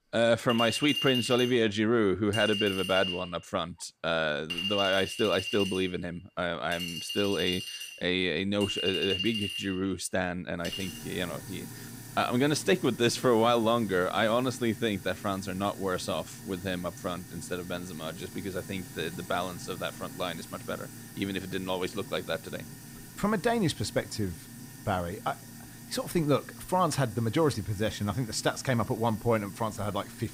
for my sweet prince Olivier Giroud, who had a bit of a bad one up front. Uh, though I, I still I still believe in him. I, I'm still a a, a, no, a a big Giroud stan, and I think you know he. I'm going to stick with this for a while longer. I honestly think that France are not worse off with him up front instead of Benzema, just because I think the, the balance of that front line is much better, even if it didn't always look like that today from a danish perspective, barry, you sort of think, look, france had the majority possession. i think the stats came up at one point and france had like